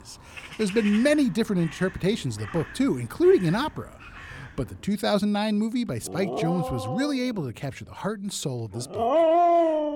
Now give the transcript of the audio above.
1960s. There's been many different interpretations of the book, too, including an in opera. But the 2009 movie by Spike Jones was really able to capture the heart and soul of this book.